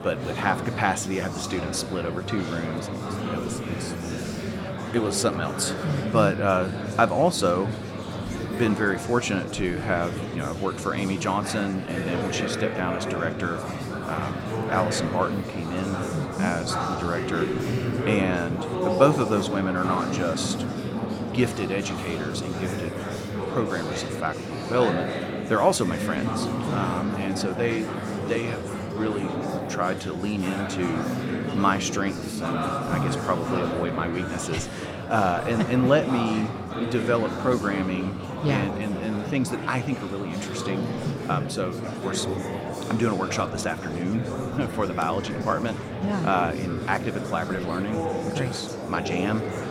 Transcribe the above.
but with half capacity, I had the students split over two rooms. Like it was it was it was it was something else. Mm -hmm. But uh, I've also been very fortunate to have, you know. I've worked for Amy Johnson, and then when she stepped down as director, um, Allison Barton came in mm-hmm. as the director. And both of those women are not just gifted educators and gifted programmers of faculty development, they're also my friends. Yeah. Um, and so they, they have really tried to lean into my strengths and mm-hmm. I guess probably avoid my weaknesses uh, and, and let me develop programming. Yeah, and, and and the things that I think are really interesting. Mm-hmm. Um, so, you know, of course, I'm doing a workshop this afternoon for the biology department. Yeah, uh, in active and collaborative learning, which Great. is my jam.